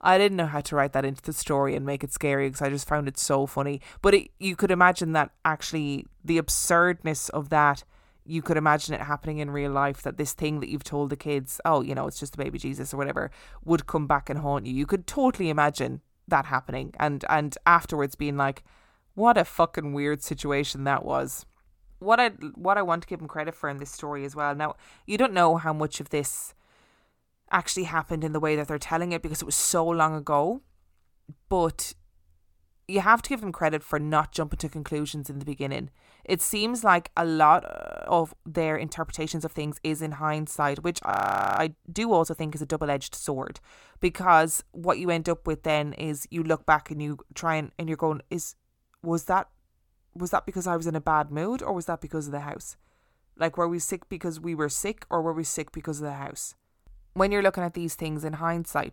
I didn't know how to write that into the story and make it scary because I just found it so funny. But it, you could imagine that actually, the absurdness of that—you could imagine it happening in real life—that this thing that you've told the kids, "Oh, you know, it's just the baby Jesus or whatever," would come back and haunt you. You could totally imagine that happening, and and afterwards being like. What a fucking weird situation that was. What I what I want to give them credit for in this story as well. Now, you don't know how much of this actually happened in the way that they're telling it because it was so long ago. But you have to give them credit for not jumping to conclusions in the beginning. It seems like a lot of their interpretations of things is in hindsight, which I do also think is a double edged sword because what you end up with then is you look back and you try and, and you're going, is was that was that because i was in a bad mood or was that because of the house like were we sick because we were sick or were we sick because of the house when you're looking at these things in